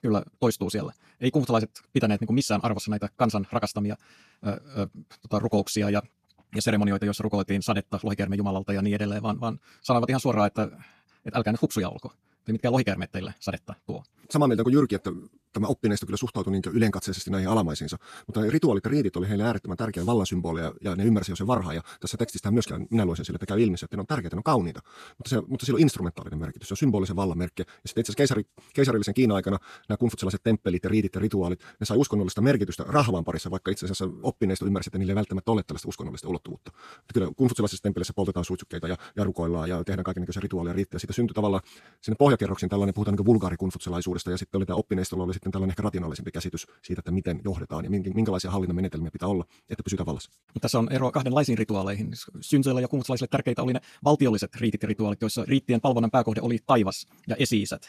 kyllä toistuu siellä. Ei kummutsalaiset pitäneet niin kuin missään arvossa näitä kansan rakastamia. Ö, ö, tota, rukouksia ja, ja seremonioita, joissa rukoiltiin sadetta lohikärme Jumalalta ja niin edelleen, vaan, vaan sanoivat ihan suoraan, että, että älkää nyt hupsuja olko. Ei mitkään lohikäärmeet sadetta tuo. Samaa mieltä onko Jyrki, että Tämä oppineisto kyllä suhtautui niin ylenkatseisesti näihin alamaisiinsa, mutta rituaalit ja riitit oli heille äärettömän tärkeä vallan symboli ja, ja ne ymmärsi jo sen varhaan. Ja tässä tekstistä minä myös sillä sille, että käy ilmi, että ne on tärkeitä, ne on kauniita, mutta, se, mutta sillä on instrumentaalinen merkitys, se on symbolisen vallan merkki ja sitten itse asiassa keisari, keisarillisen Kiina-aikana nämä kunfutselaiset temppelit ja riitit ja rituaalit, ne sai uskonnollista merkitystä rahvaan parissa, vaikka itse asiassa oppineisto ymmärsi, että niille ei välttämättä ole tällaista uskonnollista ulottuvuutta. Mutta kyllä kunfutselaisessa temppelissä poltetaan suitsukkeita ja, ja rukoillaan ja tehdään kaikenlaisia rituaaleja ja riittejä. Siitä syntyi tavallaan Sinne pohjakerroksiin tällainen, puhutaan niin kunfutselaisuudesta ja sitten oli tämä oppineistolla, oli sitten tällainen ehkä rationaalisempi käsitys siitä, että miten johdetaan ja minkälaisia hallinnan menetelmiä pitää olla, että pysytään vallassa. Mutta tässä on ero kahdenlaisiin rituaaleihin. Synseille ja kunfutsalaisille tärkeitä oli ne valtiolliset riitit ja rituaalit, joissa riittien palvonnan pääkohde oli taivas ja esi